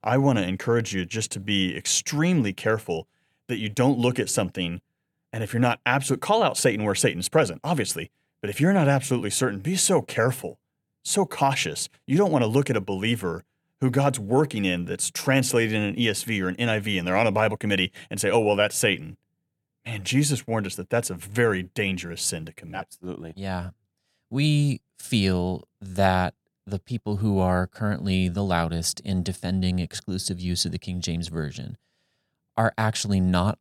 I want to encourage you just to be extremely careful that you don't look at something. And if you're not absolute, call out Satan where Satan's present, obviously. But if you're not absolutely certain, be so careful, so cautious. You don't want to look at a believer who God's working in that's translated in an ESV or an NIV and they're on a Bible committee and say, oh, well, that's Satan. And Jesus warned us that that's a very dangerous sin to commit. Absolutely. Yeah we feel that the people who are currently the loudest in defending exclusive use of the king james version are actually not